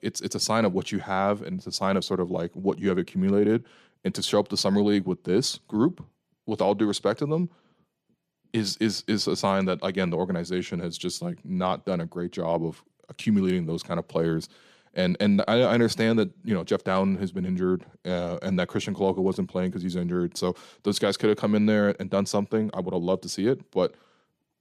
it's it's a sign of what you have, and it's a sign of sort of like what you have accumulated, and to show up the summer league with this group, with all due respect to them, is is is a sign that again the organization has just like not done a great job of accumulating those kind of players. And and I understand that, you know, Jeff Down has been injured, uh, and that Christian Caloco wasn't playing because he's injured. So those guys could have come in there and done something. I would have loved to see it. But,